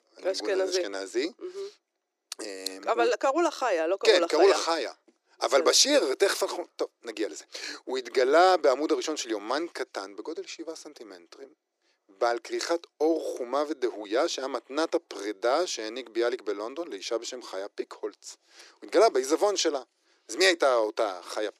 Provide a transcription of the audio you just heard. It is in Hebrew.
אבל קראו לה חיה, לא קראו לה חיה. כן, קראו לה חיה. אבל בשיר, תכף אנחנו... טוב, נגיע לזה. הוא התגלה בעמוד הראשון של יומן קטן, בגודל שבעה סנטימנטרים. בעל כריכת אור חומה ודהויה שהיה מתנת הפרידה שהעניק ביאליק בלונדון לאישה בשם חיה פיקהולץ. הוא התגלה בעיזבון שלה. אז מי הייתה אותה חיה